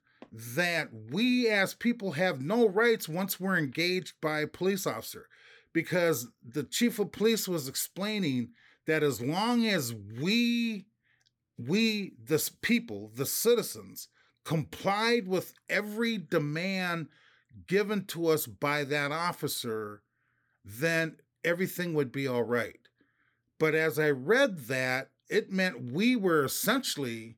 that we as people have no rights once we're engaged by a police officer because the chief of police was explaining that as long as we we this people the citizens. Complied with every demand given to us by that officer, then everything would be all right. But as I read that, it meant we were essentially